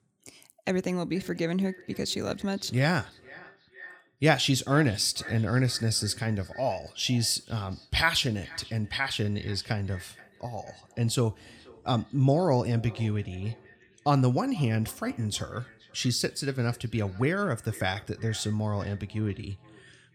everything will be forgiven her because she loved much yeah yeah she's earnest and earnestness is kind of all she's um, passionate and passion is kind of all and so um, moral ambiguity on the one hand frightens her she's sensitive enough to be aware of the fact that there's some moral ambiguity